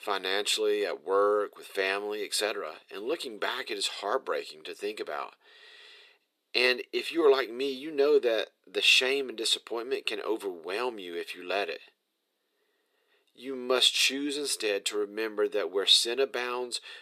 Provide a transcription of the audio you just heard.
Financially at work with family, etc. And looking back it is heartbreaking to think about. And if you are like me, you know that the shame and disappointment can overwhelm you if you let it. You must choose instead to remember that where sin abounds,